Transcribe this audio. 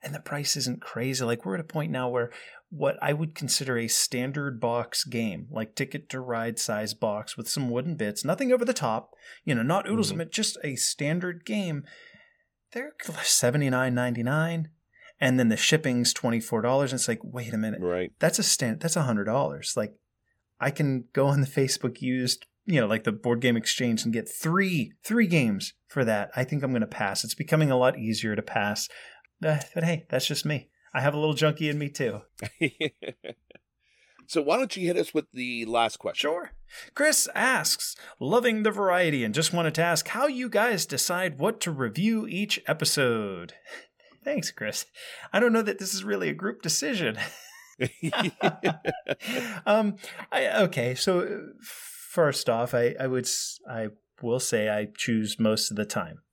And the price isn't crazy. Like, we're at a point now where what I would consider a standard box game, like ticket to ride size box with some wooden bits, nothing over the top, you know, not oodles, it, mm-hmm. just a standard game, they're $79.99. And then the shipping's $24. And it's like, wait a minute. Right. That's a stand- hundred dollars. Like, I can go on the Facebook used you know like the board game exchange and get three three games for that i think i'm going to pass it's becoming a lot easier to pass uh, but hey that's just me i have a little junkie in me too so why don't you hit us with the last question sure chris asks loving the variety and just wanted to ask how you guys decide what to review each episode thanks chris i don't know that this is really a group decision um, I, okay so if, First off, I, I would, I will say I choose most of the time.